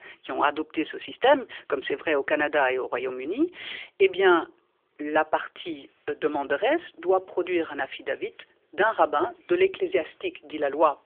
qui ont adopté ce système, comme c'est vrai au Canada et au Royaume-Uni, eh bien, la partie demanderesse doit produire un affidavit. D'un rabbin, de l'ecclésiastique dit la loi